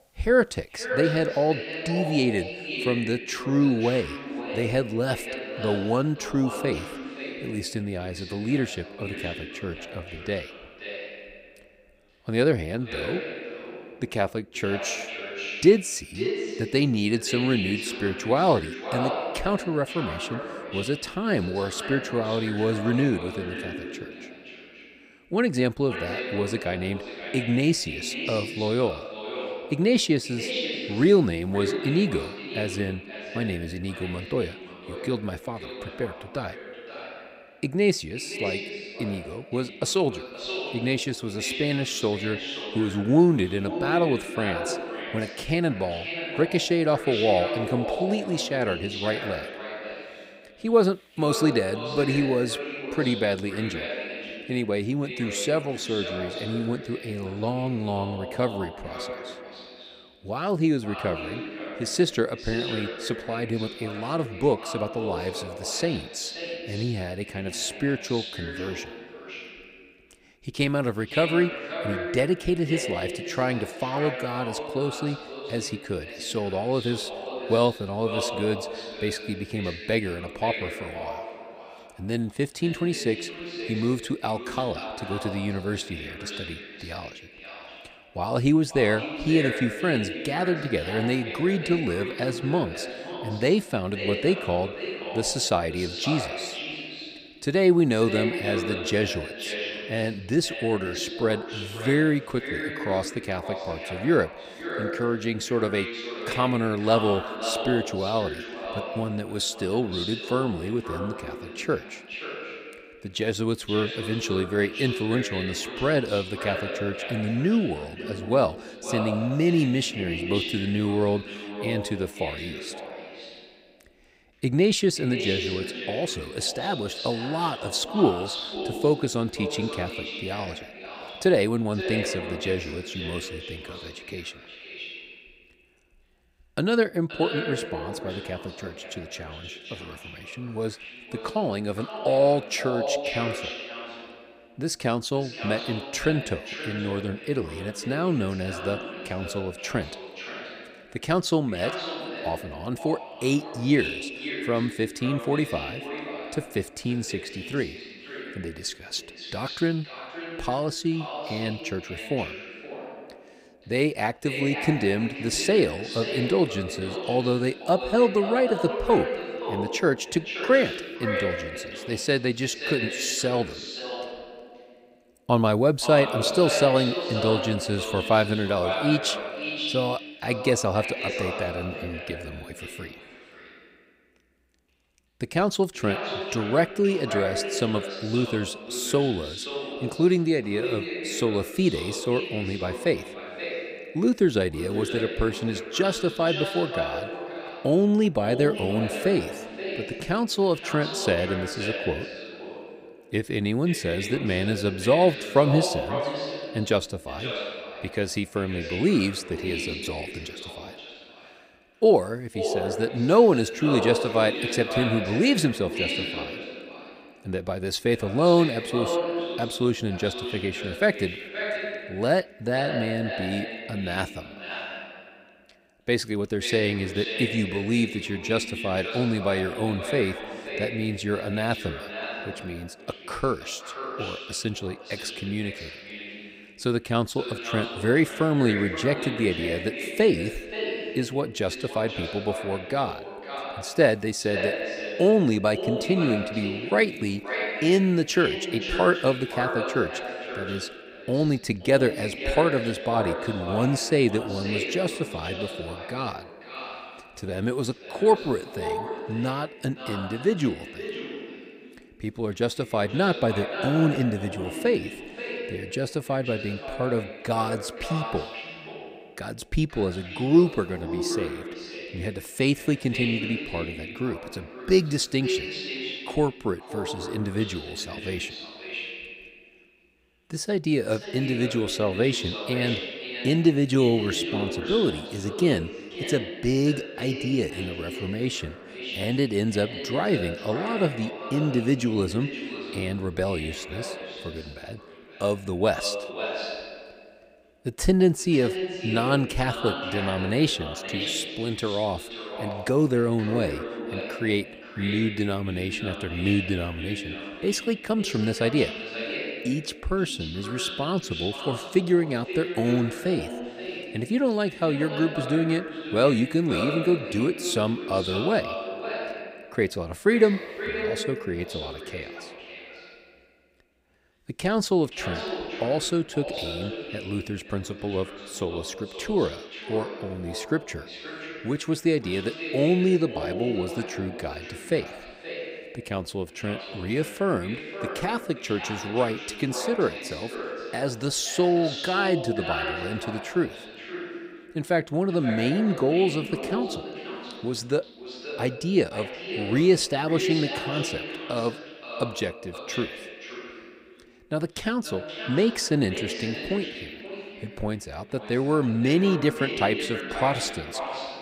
heretics. They had all deviated from the true way, they had left the one true faith at least in the eyes of the leadership of the catholic church of the day on the other hand though the catholic church did see that they needed some renewed spirituality and the counter reformation was a time where spirituality was renewed within the catholic church. one example of that was a guy named ignatius of loyola ignatius's real name was inigo as in my name is inigo montoya you killed my father prepare to die. Ignatius, like Inigo, was a soldier. Ignatius was a Spanish soldier who was wounded in a battle with France when a cannonball ricocheted off a wall and completely shattered his right leg. He wasn't mostly dead, but he was pretty badly injured. Anyway, he went through several surgeries and he went through a long, long recovery process. While he was recovering, his sister apparently supplied him with a lot of books about the lives of the saints and he had a kind of spiritual conversion. He came out of recovery and he dedicated his life to trying to follow God as closely as he could. He sold all of his wealth and all of his goods basically became a beggar and a pauper for a while. And then in 1526 he moved to Alcalá to go to the university there to study theology. While he was there, he and a few friends gathered together and they agreed to live as monks, and they founded what they called the Society of Jesus. Today we know them as the Jesuits, and this order spread very quickly across the Catholic parts of Europe, encouraging sort of a commoner level spirituality, but one that was still rooted firmly within the Catholic Church. The Jesuits were eventually very influential in the spread of the Catholic Church in the New World as well, sending many missionaries both to the New World and to the Far East. Ignatius and the Jesuits also established a lot of schools to focus on teaching Catholic theology. Today, when one thinks of the Jesuits, you mostly think of education. Another important response by the Catholic Church to the challenge of the Reformation was the calling of an all church council. This council met in Trento in northern Italy, and it's now known as the Council of Trent. The council met off and on for eight years, from 1545 to 1563, and they discussed doctrine, policy, and church reform they actively condemned the sale of indulgences although they upheld the right of the pope and the church to grant indulgences they said they just couldn't sell them. on my website i'm still selling indulgences for five hundred dollars each so i guess i'll have to update that and, and give them away for free. the council of trent directly addressed some of luther's solas including the idea of sola fide or only by faith. Luther's idea was that a person is justified before God only by their own faith. But the Council of Trent said, and this is a quote if anyone says that man is absolved from his sins and justified because he firmly believes that he is absolved and justified, or if he says that no one is truly justified except him who believes himself justified, and that by this faith alone absolution and justification are effected, let that man be anathema. Basically, what they're saying is that if you believe that you're justified only by your own faith, that means you're anathema, which means accursed or essentially excommunicated. So, the Council of Trent very firmly rejected the idea that faith is what justified people before God. Instead, they said that only by continuing to be rightly in the church, a part of the Catholic Church, that is, only together as part of this body could one say that one was justified before God. To them, it was a corporate thing, not an individual thing. People are justified not by their own individual faith, they are justified by being part of God's people. God's people as a group are going to be saved, and you had to faithfully continue to be part of that group. It's a big distinction corporate versus individual salvation. This idea of individual salvation and individual responsibility is again, it's a big idea in the Reformation, and it ends up driving a lot of the individualism and rebelliousness, for good and bad, of the West. The tendency of non Catholic denominations to splinter off and go their own way and create new denomination after new denomination basically comes from this idea each person is responsible for figuring out their own faith and if you don't like how your group is doing it well you can leave and go do it some other way it creates a lot of freedom but it also creates a lot of chaos the council of trent also took aim at luther's principle of sola scriptura or only scripture which was the idea that only the bible was the true guide to faith the council of trent reaffirmed the catholic church's right to consider itself as the sole guide to the bible and to the truth in fact one of the main goals of the council was the idea of reestablishing the concept of objective truth now the council makes an interesting point here it points out that there were many different types of protestants